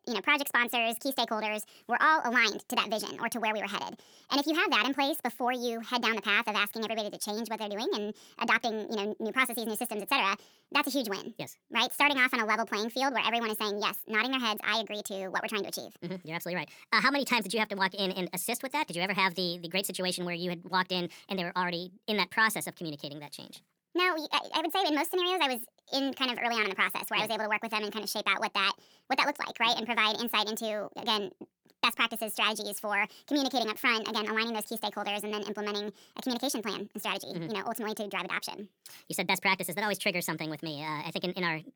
know project sponsors, key stakeholders were all aligned to that vision or to where we were headed. And if you have that in place before you head down the path of asking everybody to change what they're doing and adopting, you know, new processes, new systems, et cetera, that's a huge win, yes, right. Starting off on a level playing field where everyone is saying yes, nodding their heads, I agree to what we're trying to achieve. Mm-hmm. You're absolutely right. Uh, how many times did you have to walk in and assist with that? Did you ever have the the great situation where you had walked in and they were already in that process of communicating that change? No, I would say in most scenarios, I was in kind of early on in the process where yeah. I was able to work with them and kind of shape out what that what that looked like, right, and provide insight into, again, best practices, strategies for communicating up front, again, aligning those key stakeholders, and then implementing a communication plan and strategy, mm-hmm. you know, ultimately to drive adoption. You said best practices. That always triggers something with me. Uh, I think in, in our